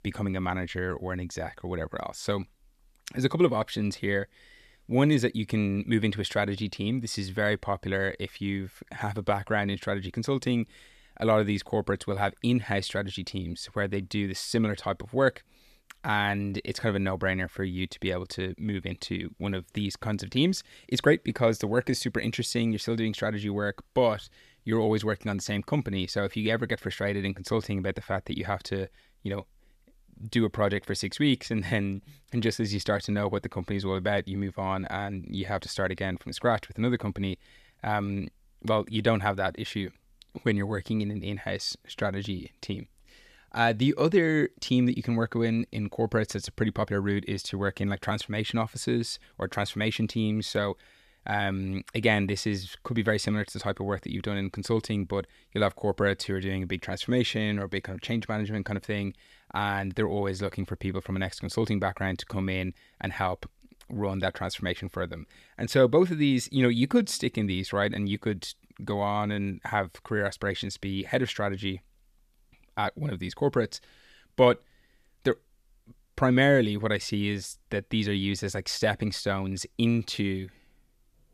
becoming a manager or an exec or whatever else. So there's a couple of options here. One is that you can move into a strategy team. This is very popular if you have a background in strategy consulting. A lot of these corporates will have in-house strategy teams where they do the similar type of work, and it's kind of a no-brainer for you to be able to move into one of these kinds of teams. It's great because the work is super interesting. You're still doing strategy work, but you're always working on the same company. So if you ever get frustrated in consulting about the fact that you have to, you know, do a project for six weeks and then, and just as you start to know what the company is all about, you move on and you have to start again from scratch with another company. Um, well, you don't have that issue when you're working in an in-house strategy team uh, the other team that you can work with in, in corporates that's a pretty popular route is to work in like transformation offices or transformation teams so um again this is could be very similar to the type of work that you've done in consulting but you'll have corporates who are doing a big transformation or big kind of change management kind of thing and they're always looking for people from an ex-consulting background to come in and help run that transformation for them and so both of these you know you could stick in these right and you could go on and have career aspirations to be head of strategy at one of these corporates but they're primarily what i see is that these are used as like stepping stones into